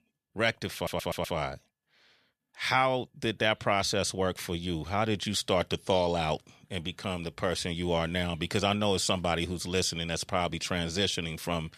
rectified. How did that process work for you? How did you start to thaw out and become the person you are now? Because I know it's somebody who's listening that's probably transitioning from